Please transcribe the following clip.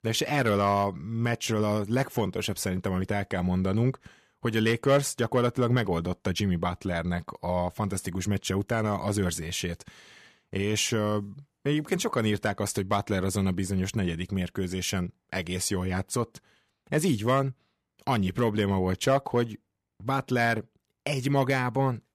De és erről a meccsről a legfontosabb szerintem, amit el kell mondanunk, hogy a Lakers gyakorlatilag megoldotta Jimmy Butlernek a fantasztikus meccse után az őrzését. És uh, egyébként sokan írták azt, hogy Butler azon a bizonyos negyedik mérkőzésen egész jól játszott. Ez így van, annyi probléma volt csak, hogy Butler egy magában